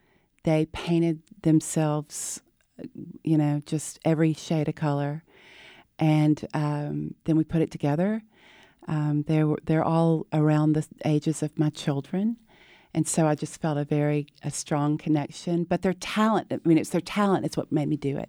They painted themselves, you know, just every shade of color. And um, then we put it together. Um, they were, they're all around the ages of my children. And so I just felt a very a strong connection. But their talent—I mean, it's their talent it's what made me do